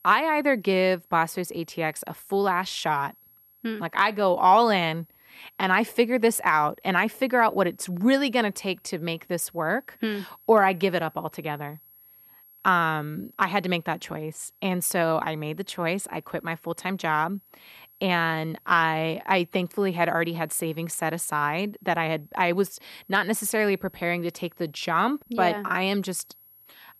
I either give Bossers ATX a full-ass shot. Hmm. Like I go all in and I figure this out and I figure out what it's really going to take to make this work hmm. or I give it up altogether. Um I had to make that choice. And so I made the choice. I quit my full-time job. And I, I thankfully had already had savings set aside that I had I was not necessarily preparing to take the jump yeah. but I am just